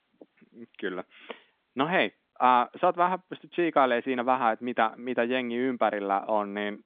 Kyllä. No hei, saat äh, sä oot vähän pystyt tsiikailemaan siinä vähän, että mitä, mitä jengi ympärillä on, niin